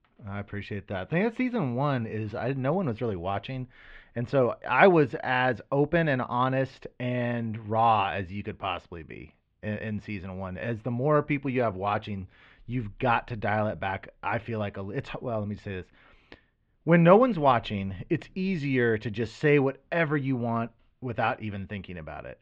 i appreciate that thing that season one is i no one was really watching and so i was as open and honest and raw as you could possibly be in, in season one as the more people you have watching you've got to dial it back i feel like it's well let me say this when no one's watching it's easier to just say whatever you want without even thinking about it